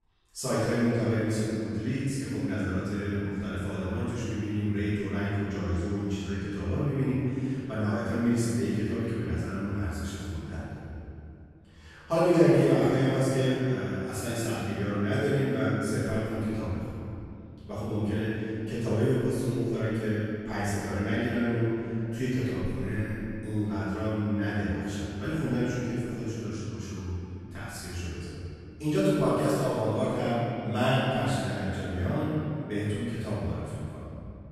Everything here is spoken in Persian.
سایت های معتبری مثل گودریدز که خب نظرات مختلف آدما رو توش میبینیم ریت و رنگ و جایزه و این چیزای کتابا رو میبینیم و نهایتا میرسیم به یک کتابی که به نظرمون ارزش خوندن داره حالا بگذاریم که یه وقتایی هم هست که اصلا این ها رو نداریم و صرفاً کتاب بخونیم و خب ممکنه کتابایی به پستمون بخورن که پنج ستاره نگیرن و توی کتابخونه اونقدرام ندرخشن ولی خوندنشون کیف خودشو داشته باشه و تاثیرشو بذاره اینجا تو پادکست آوانگارد هم من فرشید نجاریان بهتون کتاب معرفی میکنم